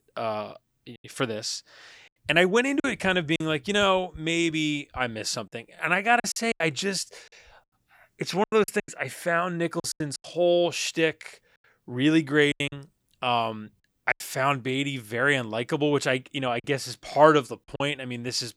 uh, for this. And I went into it kind of being like, you know, maybe I missed something. And I got to say, I just, it's one of those things. I found Nicholson's whole shtick really grating. Um, I found Beatty very unlikable, which I, you know, I guess is part of the point. I mean, this is,